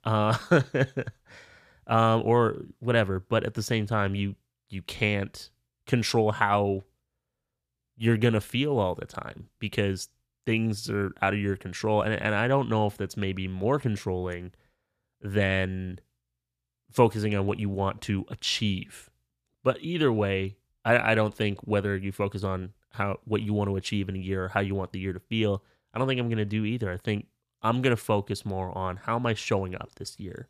Uh, uh, or whatever. But at the same time, you you can't control how you're gonna feel all the time because things are out of your control and, and I don't know if that's maybe more controlling than focusing on what you want to achieve but either way I, I don't think whether you focus on how what you want to achieve in a year or how you want the year to feel I don't think I'm gonna do either I think I'm gonna focus more on how am I showing up this year